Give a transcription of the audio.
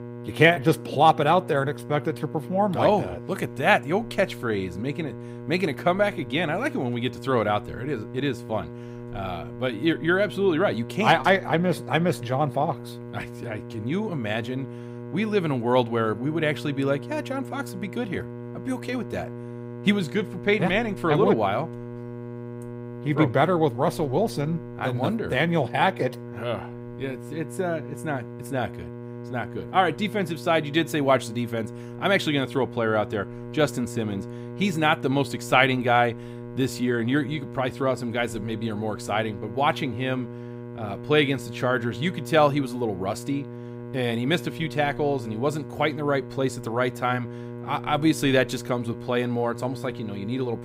You can't just plop it out there and expect it to perform. Oh like that. look at that, the old catchphrase making it making it come back again. I like it when we get to throw it out there. it is it is fun. Uh, but you you're absolutely right. you can't I, I, I miss I miss John Fox. I, I can you imagine we live in a world where we would actually be like, yeah, John Fox would be good here. I'd be okay with that. He was good for Peyton yeah, Manning for a I little would. while. He'd From, be better with Russell Wilson, than I wonder. Daniel Hackett. Ugh. Yeah, it's, it's, uh, it's, not, it's not good. It's not good. All right, defensive side, you did say watch the defense. I'm actually going to throw a player out there, Justin Simmons. He's not the most exciting guy this year, and you're, you could probably throw out some guys that maybe are more exciting, but watching him uh, play against the Chargers, you could tell he was a little rusty. And he missed a few tackles, and he wasn't quite in the right place at the right time. I, obviously, that just comes with playing more. It's almost like you know you need a little